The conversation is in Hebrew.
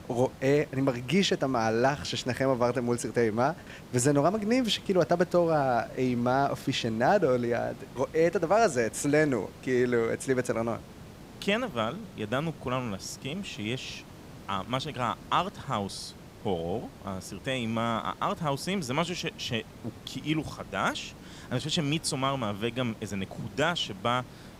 רואה, אני מרגיש את המהלך ששניכם עברתם מול סרטי אימה, וזה נורא מגניב שכאילו אתה בתור האימה אופי שנד או ליד, רואה את הדבר הזה אצלנו, כאילו, אצלי ואצל ארנון. כן, אבל ידענו כולנו להסכים שיש, מה שנקרא ארט האוס. הורור, הסרטי אימה הארט-האוסים, זה משהו ש- שהוא כאילו חדש. אני חושב שמיצומר מהווה גם איזה נקודה שבה